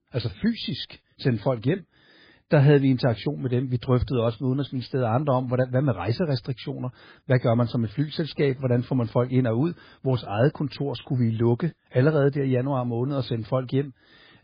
altså fysisk sende folk hjem. Der havde vi interaktion med dem. Vi drøftede også med Udenrigsministeriet og andre om, hvordan, hvad med rejserestriktioner. Hvad gør man som et flyselskab? Hvordan får man folk ind og ud? Vores eget kontor skulle vi lukke allerede der i januar måned og sende folk hjem.